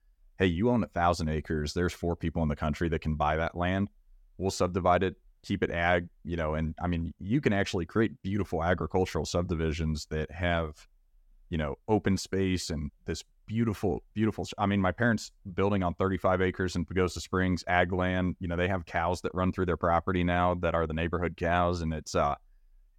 hey you own a thousand acres there's four people in the country that can buy that land We'll subdivide it, keep it ag, you know. And I mean, you can actually create beautiful agricultural subdivisions that have, you know, open space and this beautiful, beautiful. I mean, my parents building on thirty five acres in Pagosa Springs ag land. You know, they have cows that run through their property now that are the neighborhood cows, and it's uh,